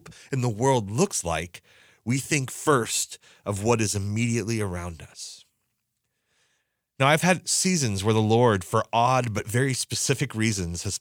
in the world looks like, we think first of what is immediately around us. Now, I've had seasons where the Lord, for odd but very specific reasons, has